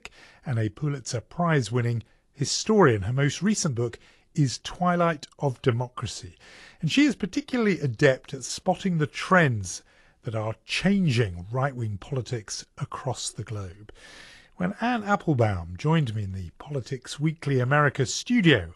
and a Pulitzer Prize-winning historian. Her most recent book is Twilight of Democracy, and she is particularly adept at spotting the trends that are changing right wing politics across the globe. When Anne Applebaum joined me in the Politics Weekly America studio,